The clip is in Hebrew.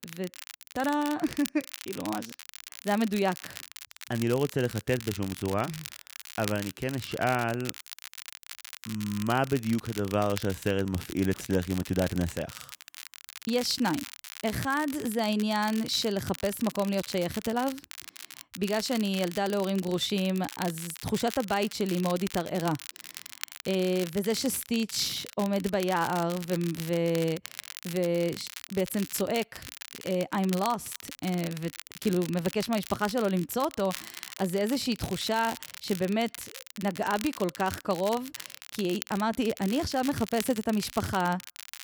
וטאדה, כאילו, ממש, זה? זה היה מדויק. אני לא רוצה לחטט בשום צורה, אבל אני כן אשאל, מה בדיוק הדבר שהסרט מפעיל אצלך, אם את יודעת לנסח? יש שניים. אחד, זה העניין של לחפש מקום להיות שייכת אליו. בגלל שאני ילדה להורים גרושים, אז תחושת הבית שלי מאוד התערערה. Uh, וזה שסטיץ' עומד ביער ובעצם ו- ו- ו- ש- צועק uh, I'm lost uh, וכאילו מבקש מהמשפחה שלו למצוא אותו, אז זה איזושהי תחושה שבאמת נגעה בי כל כך קרוב, כי היא, אמרתי, אני עכשיו מחפשת את המשפחה,